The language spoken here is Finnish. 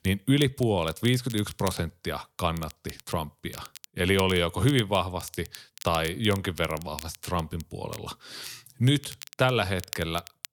niin yli puolet, 51 prosenttia kannatti Trumpia. Eli oli joko hyvin vahvasti tai jonkin verran vahvasti Trumpin puolella. Nyt tällä hetkellä